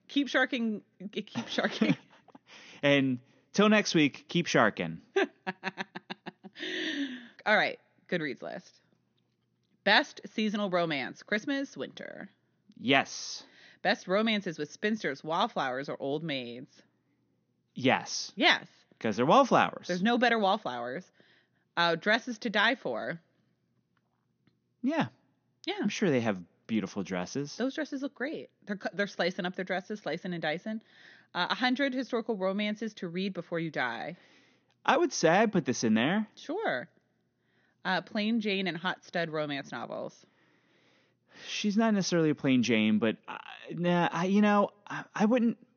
Keep sharking. Keep sharking. and till next week, keep sharking. All right, Goodreads list. best seasonal romance, Christmas, winter yes, best romances with spinsters, wallflowers, or old maids. Yes, yes, because they're wallflowers. There's no better wallflowers, uh, dresses to die for yeah, yeah, I'm sure they have beautiful dresses. Those dresses look great they're they're slicing up their dresses, slicing and dicing. a uh, hundred historical romances to read before you die. I would say I put this in there, sure uh plain jane and hot stud romance novels she's not necessarily a plain jane but i, nah, I you know I, I wouldn't